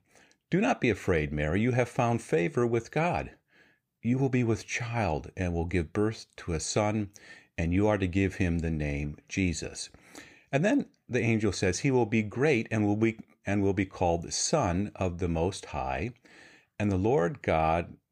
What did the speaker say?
do not be afraid Mary you have found favor with God you will be with child and will give birth to a son and you are to give him the name Jesus and then the angel says he will be great and will be and will be called son of the most high and the lord god